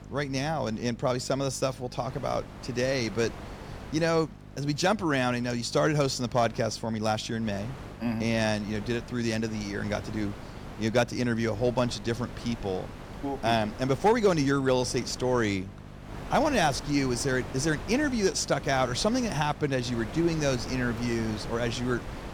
right now and, and probably some of the stuff we'll talk about today but you know as we jump around i know you started hosting the podcast for me last year in may mm-hmm. and you know did it through the end of the year and got to do you know, got to interview a whole bunch of different people well, um, yeah. and before we go into your real estate story I wanted to ask you is there is there an interview that stuck out or something that happened as you were doing those interviews or as you were